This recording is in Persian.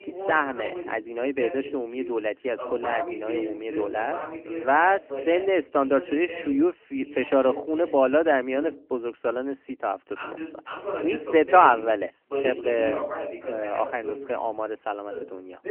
که سهم هزینه های بهداشت عمومی دولتی از کل هزینه های عمومی دولت و سن استاندارد شده شیوع فشار خون بالا در میان بزرگسالان سی تا 79 سال تو این سه تا اوله طبق آخر نسخه آمار سلامت دنیا